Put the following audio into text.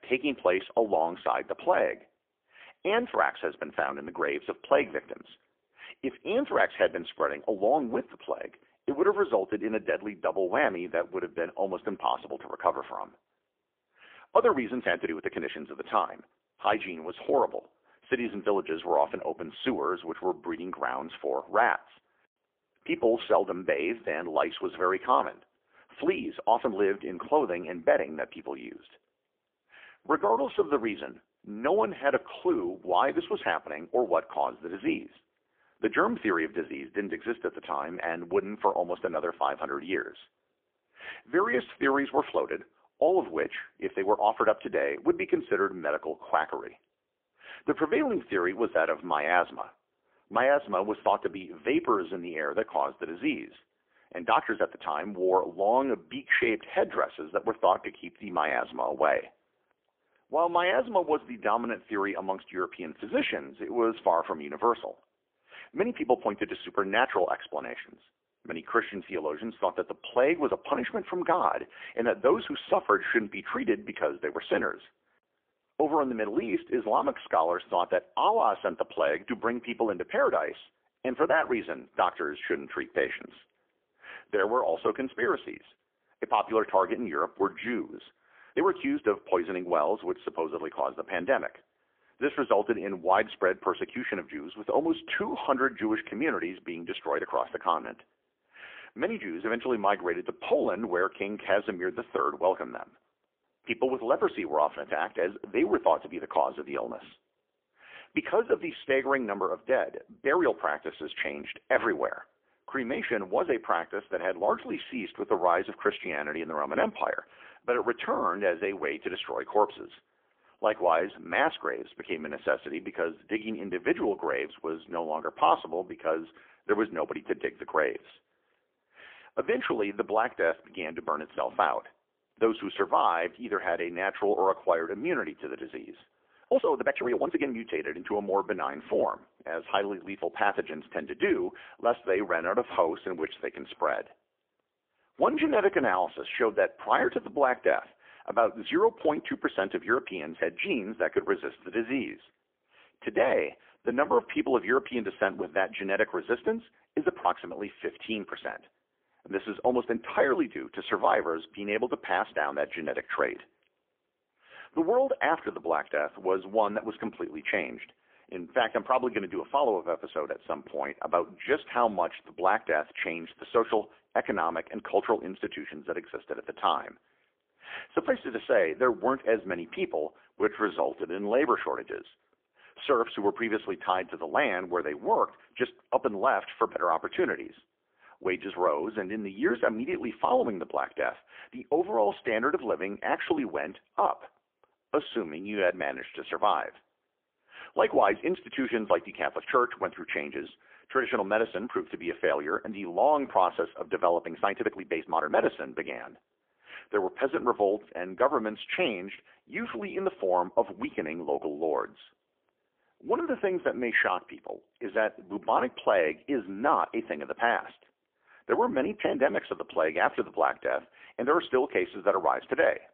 taking place alongside the plague Anthrax has been found in the graves of plague victims. If anthrax had been spreading along with the plague, it would have resulted in a deadly double whammy that would have been almost impossible to recover from. Other reasons had to do with the conditions of the time. Hygiene was horrible. Cities and villages were often open sewers which were breeding grounds for rats. People seldom bathed, and lice was very common. Fleas often lived in clothing and bedding that people used. Regardless of the reason, no one had a clue why this was happening or what caused the disease. The germ theory of disease didn't exist at the time and wouldn't for almost another 500 years. Various theories were floated, all of which, if they were offered up today, would be considered medical quackery. The prevailing theory was that of miasma. Miasma was thought to be vapors in the air that caused the disease, and doctors at the time wore long, beak shaped headdresses that were thought to keep the miasma away. While miasma was the dominant theory amongst European physicians, it was far from universal. Many people pointed to supernatural explanations. Many Christian theologians thought that the plague was a punishment from God and that those who suffered shouldn't be treated because they were sinners. Over in the Middle East, Islamic scholars thought that Allah sent the plague to bring people into paradise, and for that reason, doctors shouldn't treat patients. There were also conspiracies. A popular target in Europe were Jews. They were accused of poisoning wells, which supposedly caused the pandemic. This resulted in widespread persecution of Jews, with almost 200 Jewish communities being destroyed across the continent. Many Jews eventually migrated to Poland, where King Casimir III welcomed them. People with leprosy were often attacked, as they were thought to be the cause of the illness. Because of the staggering number of dead, burial practices changed everywhere. Cremation was a practice that had largely ceased with the rise of Christianity in the Roman Empire, but it returned as a way to destroy corpses. Likewise, mass graves became a necessity because digging individual graves was no longer possible because there was nobody to dig the graves. Eventually, the Black Death began to burn itself out. Those who survived either had a natural or acquired immunity to the disease also the bacteria once again mutated into a more benign form as highly lethal pathogens tend to do lest they run out of hosts in which they can spread one genetic analysis showed that prior to the black death about 0.2% of europeans had genes that could resist the disease today the number of people of european descent with that genetic resistance is approximately 15% and this is almost entirely due to survivors being able to pass down that genetic trait the world after the Black Death was one that was completely changed. In fact, I'm probably going to do a follow up episode at some point about just how much the Black Death changed the social, economic, and cultural institutions that existed at the time. Suffice it to say, there weren't as many people, which resulted in labor shortages. Serfs who were previously tied to the land where they worked just up and left for better opportunities. Wages rose, and in the years immediately following the Black Death, the overall standard of living actually went up. Assuming you had managed to survive. Likewise, institutions like the Catholic Church went through changes, traditional medicine proved to be a failure, and the long process of developing scientifically based modern medicine began. There were peasant revolts, and governments changed, usually in the form of weakening local lords. One of the things that may shock people is that bubonic plague is not a thing of the past. There were many pandemics of the plague after the Black Death, and there are still cases that arise today.